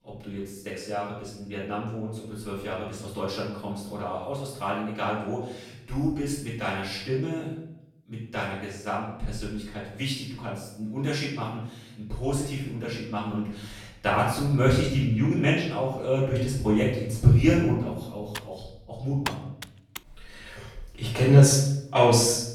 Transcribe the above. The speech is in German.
Ob du jetzt sechs Jahre bist, in Vietnam wohnst, ob du zwölf Jahre bist, aus Deutschland kommst oder aus Australien, egal wo. Du bist mit deiner Stimme, mit deiner gesamten Persönlichkeit wichtig. Du kannst einen Unterschied machen, einen positiven Unterschied machen. Und dazu möchte ich die jungen Menschen auch äh, durch das Projekt inspirieren und auch, auch, auch, auch Mut machen. Ich kenne das aus